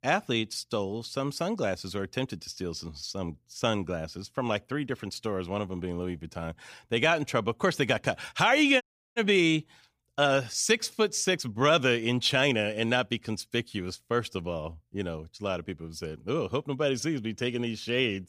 athletes stole some sunglasses or attempted to steal some sunglasses from like three different stores, one of them being Louis Vuitton. They got in trouble. Of course they got cut. How are you going to be a six foot six brother in China and not be conspicuous, first of all, you know, which a lot of people have said, oh, hope nobody sees me taking these